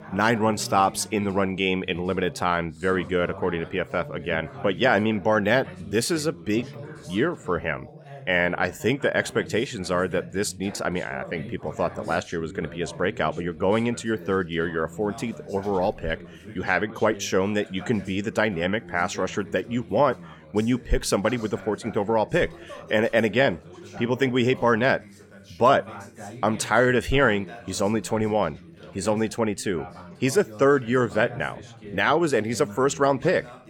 nine run stops in the run game in limited time very good according to pff again but yeah i mean barnett this is a big year for him and i think the expectations are that this needs i mean i think people thought that last year was going to be his breakout but you're going into your third year you're a 14th overall pick you haven't quite shown that you can be the dynamic pass rusher that you want when you pick somebody with the 14th overall pick and and again people think we hate barnett but i'm tired of hearing he's only 21 he's only 22 he's a third year vet now now is and he's a first round pick